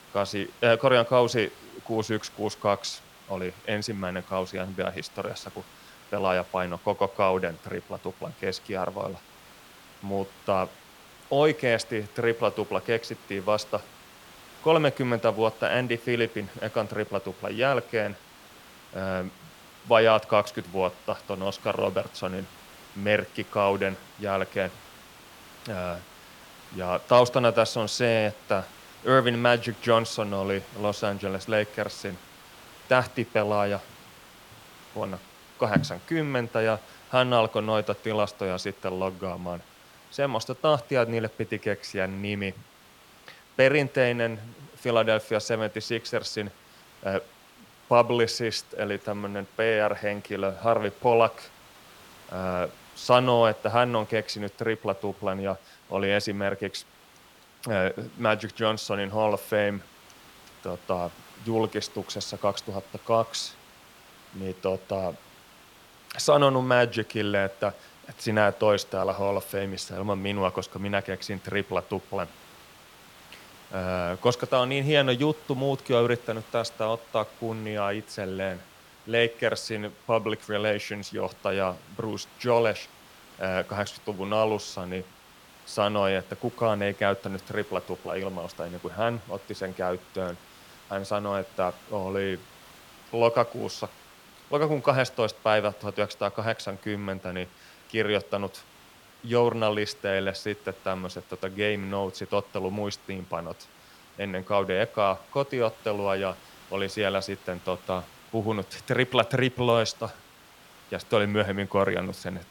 kasi, eh, kausi 6162 oli ensimmäinen kausi vielä historiassa, kun pelaaja paino koko kauden triplatuplan keskiarvoilla. Mutta oikeasti triplatupla keksittiin vasta 30 vuotta Andy Philippin ekan triplatuplan jälkeen, vajaat 20 vuotta ton Oscar Robertsonin merkkikauden jälkeen. ja taustana tässä on se, että Irvin Magic Johnson oli Los Angeles Lakersin tähtipelaaja vuonna 80 ja hän alkoi noita tilastoja sitten loggaamaan. sellaista tahtia, että niille piti keksiä nimi. Perinteinen Philadelphia 76ersin publicist eli tämmöinen PR-henkilö Harvey Polak sanoo, että hän on keksinyt triplatuplan ja oli esimerkiksi Magic Johnsonin Hall of Fame tota, julkistuksessa 2002, niin tota, sanonut Magicille, että, että sinä et täällä Hall of Fameissa ilman minua, koska minä keksin tripla äh, Koska tämä on niin hieno juttu, muutkin on yrittänyt tästä ottaa kunnia itselleen. Lakersin Public Relations-johtaja Bruce Joles äh, 80-luvun alussa, niin sanoi, että kukaan ei käyttänyt tripla-tupla-ilmausta ennen kuin hän otti sen käyttöön. Hän sanoi, että oli lokakuussa, lokakuun 12. päivä 1980 niin kirjoittanut journalisteille sitten tämmöiset tota, Game Notes-ottelumuistiinpanot ennen kauden ekaa kotiottelua ja oli siellä sitten tota, puhunut tripla-triploista ja sitten oli myöhemmin korjannut sen,